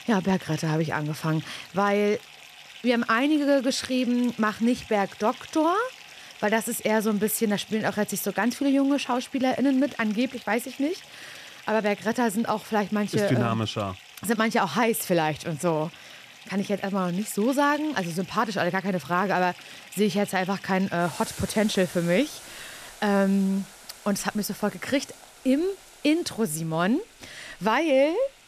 Ja, Bergretter habe ich angefangen. Weil wir haben einige geschrieben, mach nicht Bergdoktor, weil das ist eher so ein bisschen, da spielen auch jetzt sich so ganz viele junge SchauspielerInnen mit. Angeblich weiß ich nicht. Aber Bergretter sind auch vielleicht manche. Ist dynamischer. Äh, sind manche auch heiß, vielleicht und so. Kann ich jetzt erstmal noch nicht so sagen. Also sympathisch alle, also gar keine Frage, aber sehe ich jetzt einfach kein äh, Hot Potential für mich. Ähm, und es hat mich sofort gekriegt im Intro, Simon, weil,